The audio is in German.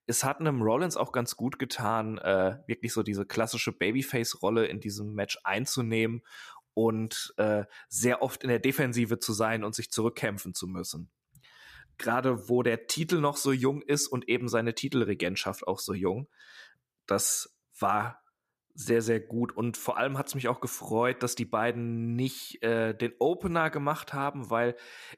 es hat einem Rollins auch ganz gut getan, äh, wirklich so diese klassische Babyface-Rolle in diesem Match einzunehmen und äh, sehr oft in der Defensive zu sein und sich zurückkämpfen zu müssen. Gerade wo der Titel noch so jung ist und eben seine Titelregentschaft auch so jung, das war sehr sehr gut und vor allem hat es mich auch gefreut, dass die beiden nicht äh, den Opener gemacht haben, weil